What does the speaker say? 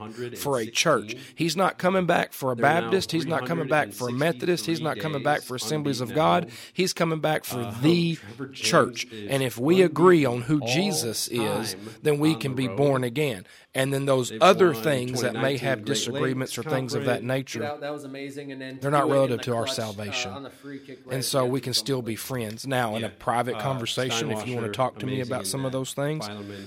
for a church. He's not coming back for a Baptist. He's not coming back for a Methodist. He's not coming back for assemblies of God. He's coming back for the church. And if we agree on who Jesus is, then we can be born again. And then those other things that may have disagreements or things of that nature they're not relative to our salvation. And so we can still be friends. Now, in a private conversation, if you want to talk to me about some of those things,